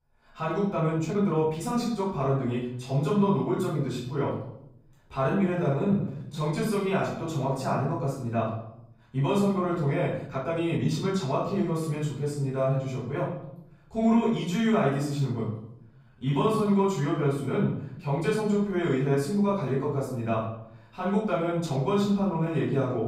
한국당은 최근 들어 비상식적 발언 등이 점점 더 노골적인 듯 싶고요. 바른미래당은 정체성이 아직도 정확치 않은 것 같습니다. 이번 선거를 통해 각 당이 민심을 정확히 읽었으면 좋겠습니다. 해주셨고요. 콩으로 이주유 아이디 쓰시는 분. 이번 선거 주요 변수는 경제성적표에 의해 승부가 갈릴 것 같습니다. 한국당은 정권 심판론을 얘기하고